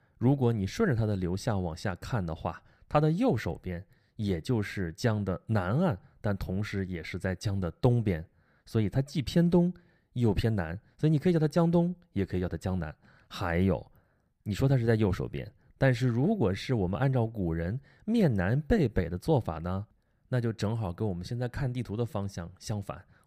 如果你顺着它的流向往下看的话，它的右手边也就是江的南岸，但同时也是在江的东边。所以它既偏东，又偏南，所以你可以叫它江东，也可以叫它江南。还有，你说它是在右手边，但是如果是我们按照古人面南背北的做法呢，那就正好跟我们现在看地图的方向相反